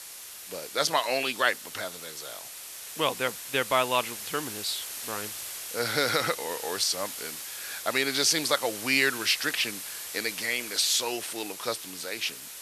But that's my only gripe with Path of Exile. Well, they're they're biological determinists, Brian. or or something. I mean it just seems like a weird restriction in a game that's so full of customization.